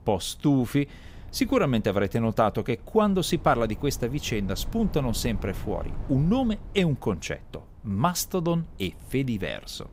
po' stufi, sicuramente avrete notato che quando si parla di questa vicenda spuntano sempre fuori un nome e un concetto. Mastodon e Fediverso.